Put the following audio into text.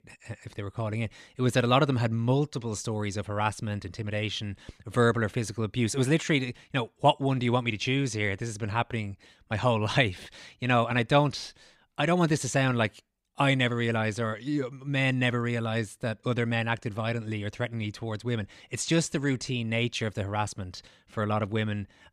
if they were calling it it was that a lot of them had multiple stories of harassment intimidation verbal or physical abuse it was literally you know what one do you want me to choose here this has been happening my whole life you know and i don't i don't want this to sound like I never realised, or men never realised, that other men acted violently or threateningly towards women. It's just the routine nature of the harassment for a lot of women,